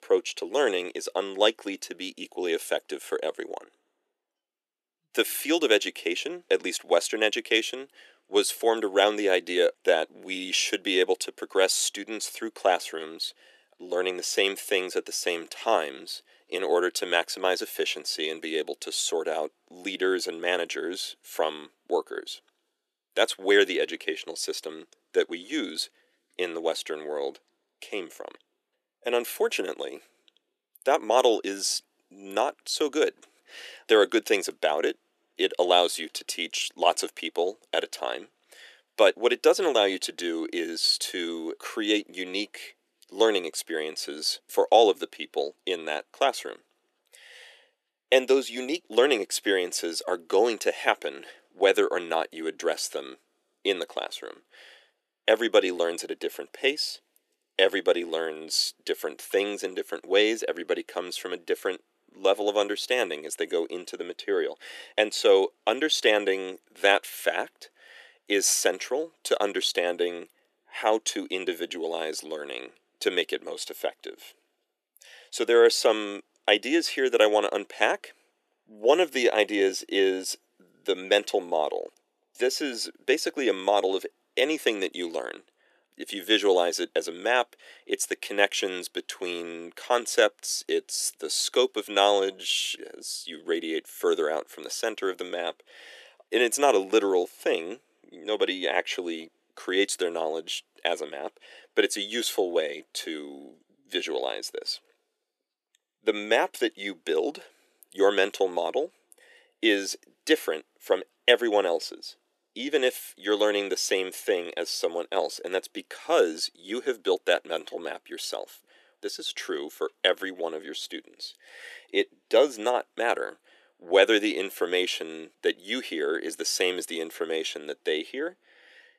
to learning is unlikely to be equally effective for everyone. The field of education, at least Western education, was formed around the idea that we should be able to progress students through classrooms, learning the same things at the same times, in order to maximize efficiency and be able to sort out leaders and managers from workers. That's where the educational system that we use in the Western world came from. And unfortunately, that model is not so good. There are good things about it. It allows you to teach lots of people at a time. But what it doesn't allow you to do is to create unique learning experiences for all of the people in that classroom. And those unique learning experiences are going to happen whether or not you address them in the classroom. Everybody learns at a different pace. Everybody learns different things in different ways. Everybody comes from a different level of understanding as they go into the material. And so understanding that fact is central to understanding how to individualize learning to make it most effective. So there are some ideas here that I want to unpack. One of the ideas is the mental model. This is basically a model of anything that you learn. If you visualize it as a map, it's the connections between concepts, it's the scope of knowledge as you radiate further out from the center of the map. And it's not a literal thing. Nobody actually creates their knowledge as a map, but it's a useful way to visualize this. The map that you build, your mental model, is different from everyone else's. Even if you're learning the same thing as someone else, and that's because you have built that mental map yourself. This is true for every one of your students. It does not matter whether the information that you hear is the same as the information that they hear,